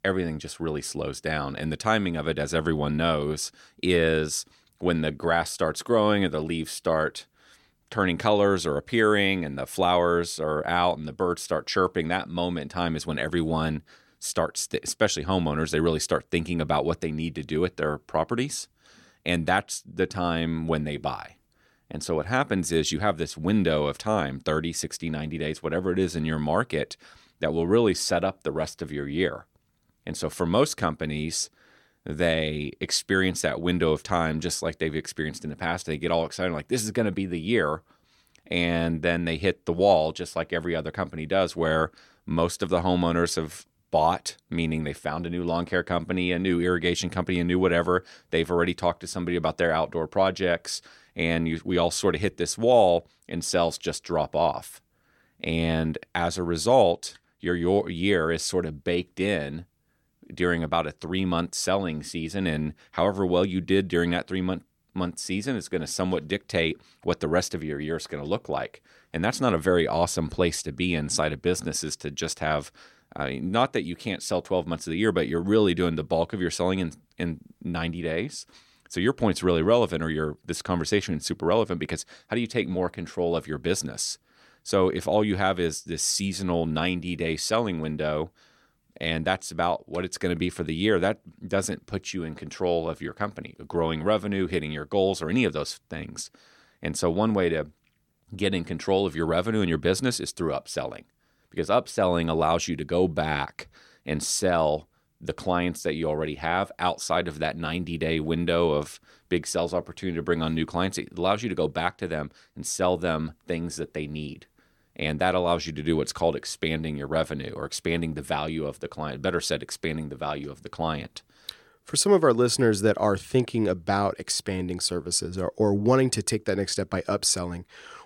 everything just really slows down and the timing of it as everyone knows is, when the grass starts growing or the leaves start turning colors or appearing, and the flowers are out and the birds start chirping, that moment in time is when everyone starts, th- especially homeowners, they really start thinking about what they need to do with their properties. And that's the time when they buy. And so, what happens is you have this window of time 30, 60, 90 days, whatever it is in your market that will really set up the rest of your year. And so, for most companies, they experience that window of time just like they've experienced in the past. They get all excited, like, this is going to be the year. And then they hit the wall, just like every other company does, where most of the homeowners have bought, meaning they found a new lawn care company, a new irrigation company, a new whatever. They've already talked to somebody about their outdoor projects. And you, we all sort of hit this wall, and sales just drop off. And as a result, your, your year is sort of baked in during about a three month selling season. and however well you did during that three month season is going to somewhat dictate what the rest of your year is going to look like. And that's not a very awesome place to be inside a business is to just have uh, not that you can't sell 12 months of the year, but you're really doing the bulk of your selling in, in 90 days. So your point's really relevant or your this conversation is super relevant because how do you take more control of your business? So if all you have is this seasonal 90 day selling window, and that's about what it's going to be for the year. That doesn't put you in control of your company, growing revenue, hitting your goals, or any of those things. And so, one way to get in control of your revenue and your business is through upselling, because upselling allows you to go back and sell the clients that you already have outside of that 90 day window of big sales opportunity to bring on new clients. It allows you to go back to them and sell them things that they need. And that allows you to do what's called expanding your revenue or expanding the value of the client, better said, expanding the value of the client. For some of our listeners that are thinking about expanding services or, or wanting to take that next step by upselling,